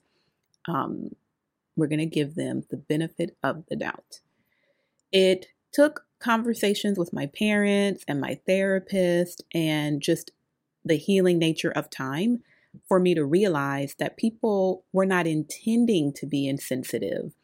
Um we're going to give them the benefit of the doubt. It took conversations with my parents and my therapist, and just the healing nature of time for me to realize that people were not intending to be insensitive.